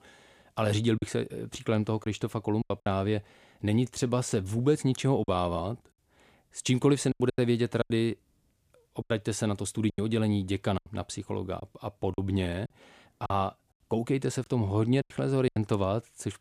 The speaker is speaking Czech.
ale řídil bych se příkladem toho Krištofa Kolumba právě. Není třeba se vůbec ničeho obávat. S čímkoliv se nebudete vědět rady, obraťte se na to studijní oddělení děkana, na psychologa a podobně. A Koukejte se v tom hodně rychle zorientovat, což